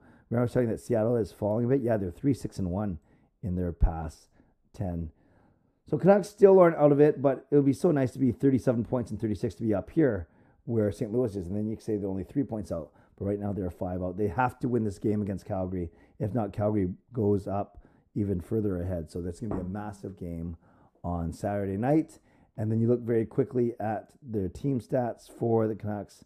remember i was saying that seattle is falling a bit yeah they're three six and one in their past 10 so canucks still aren't out of it but it would be so nice to be 37 points and 36 to be up here where St. Louis is, and then you can say they're only three points out, but right now they're five out. They have to win this game against Calgary. If not, Calgary goes up even further ahead. So that's gonna be a massive game on Saturday night. And then you look very quickly at their team stats for the Canucks.